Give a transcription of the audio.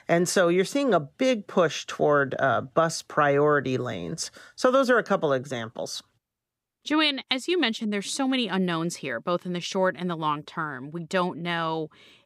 and so you're seeing a big push toward uh, bus priority lanes so those are a couple examples joanne as you mentioned there's so many unknowns here both in the short and the long term we don't know